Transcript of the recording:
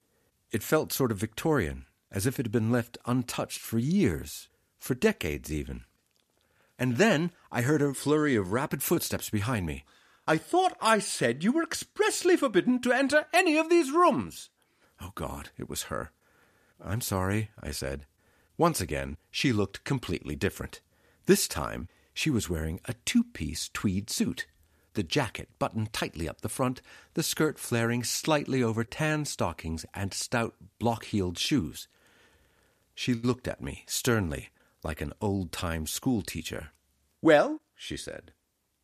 It felt sort of Victorian, as if it had been left untouched for years, for decades even. And then I heard a flurry of rapid footsteps behind me. I thought I said you were expressly forbidden to enter any of these rooms. Oh, God, it was her. I'm sorry. I said. Once again, she looked completely different. This time, she was wearing a two-piece tweed suit, the jacket buttoned tightly up the front, the skirt flaring slightly over tan stockings and stout block-heeled shoes. She looked at me sternly, like an old-time schoolteacher. Well, she said,